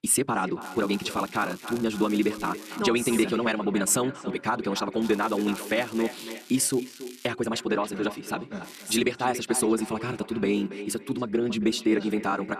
e separado por alguém que te fala, cara, tu me ajudou a me libertar, Nossa. de eu entender que eu não era uma bobinação, um pecado, que eu não estava condenado a um inferno, isso é a coisa mais poderosa é. que eu já fiz, sabe? É. De libertar essas pessoas e falar, cara, tá tudo bem. Isso é tudo uma grande besteira é. que inventaram para